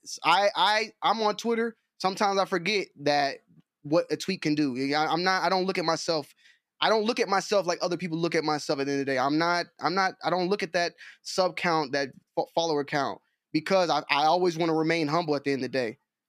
I I I am on Twitter, sometimes I forget that what a tweet can do. I am not I don't look at myself. I don't look at myself like other people look at myself at the end of the day. I'm not I'm not I don't look at that sub count that follower count because I I always want to remain humble at the end of the day.